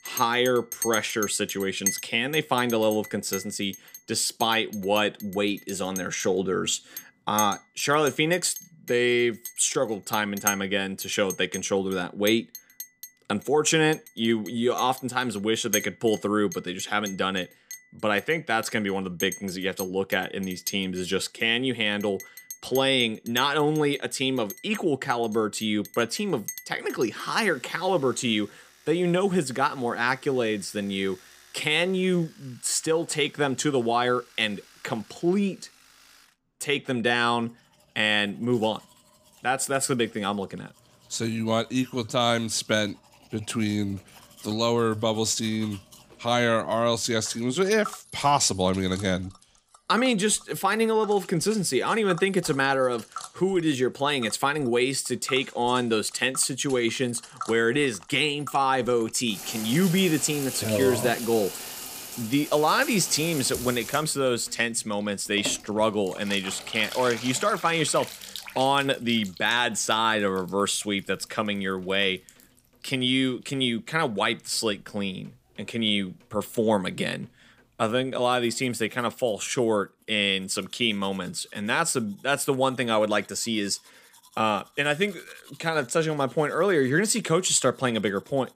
higher pressure situations? Can they find a level of consistency despite what weight is on their shoulders? Uh, Charlotte Phoenix they've struggled time and time again to show that they can shoulder that weight unfortunate you you oftentimes wish that they could pull through but they just haven't done it but i think that's going to be one of the big things that you have to look at in these teams is just can you handle playing not only a team of equal caliber to you but a team of technically higher caliber to you that you know has got more accolades than you can you still take them to the wire and complete take them down and move on. That's that's the big thing I'm looking at. So you want equal time spent between the lower bubble scene higher RLCS teams if possible. I mean again. I mean just finding a level of consistency. I don't even think it's a matter of who it is you're playing. It's finding ways to take on those tense situations where it is game five OT. Can you be the team that secures that goal? The a lot of these teams when it comes to those tense moments, they struggle and they just can't or if you start finding yourself on the bad side of a reverse sweep that's coming your way, can you can you kind of wipe the slate clean and can you perform again? I think a lot of these teams they kind of fall short in some key moments. And that's the that's the one thing I would like to see is uh and I think kind of touching on my point earlier, you're gonna see coaches start playing a bigger point,